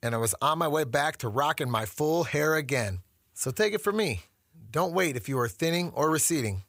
and I was on my way back to rocking my full hair again. So, take it from me. Don't wait if you are thinning or receding.